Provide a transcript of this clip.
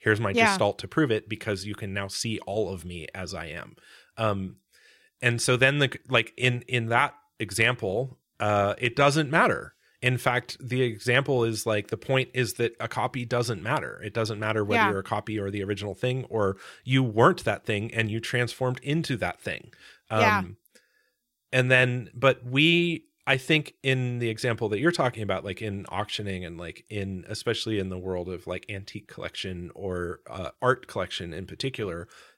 Here's my yeah. gestalt to prove it, because you can now see all of me as I am. Um, and so then the like in in that example, uh, it doesn't matter. In fact, the example is like the point is that a copy doesn't matter. It doesn't matter whether yeah. you're a copy or the original thing, or you weren't that thing and you transformed into that thing. Um, yeah and then but we i think in the example that you're talking about like in auctioning and like in especially in the world of like antique collection or uh, art collection in particular